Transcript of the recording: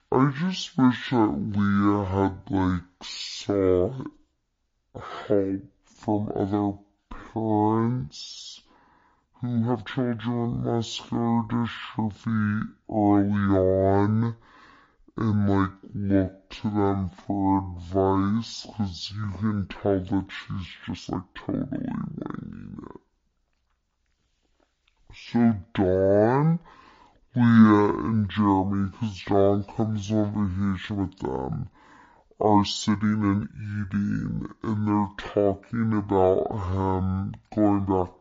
I just wish that Leah had like sought help from other parents who have children with muscular dystrophy early on and like looked to them for advice because you can tell that she's just like totally winging it. So, Dawn, Leah, and Jeremy because Dawn comes on vacation with them. Are sitting and eating and they're talking about him going back